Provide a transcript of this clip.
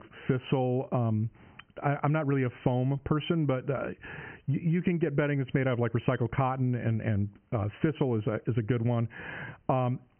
thistle um, I, I'm not really a foam person, but uh, y- you can get bedding that's made out of like recycled cotton and and uh, thistle is a is a good one. Um,